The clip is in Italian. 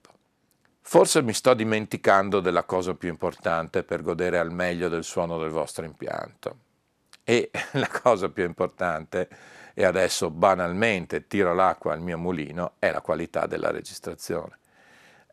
Forse mi sto dimenticando della cosa più importante per godere al meglio del suono del vostro impianto. E la cosa più importante, e adesso banalmente tiro l'acqua al mio mulino, è la qualità della registrazione.